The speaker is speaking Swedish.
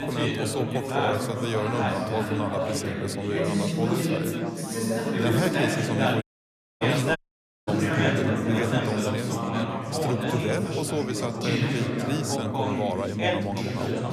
och så kortvarigt så att vi gör en undantag från alla principer som vi annars håller i Sverige. Den här krisen som vi går har vi ingen aning lång den kommer bli. Vi vet inte om den är strukturell på så vis att energikrisen kommer vara i många, många, många år.